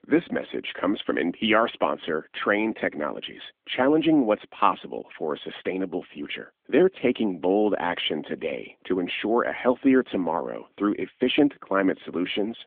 This message comes from NPR sponsor Train Technologies, challenging what's possible for a sustainable future. They're taking bold action today to ensure a healthier tomorrow through efficient climate solutions